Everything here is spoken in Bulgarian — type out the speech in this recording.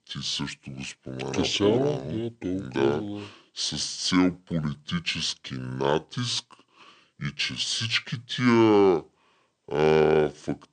ти също го спомена. Да, да, кажа, да. С цел политически натиск и че всички тия а,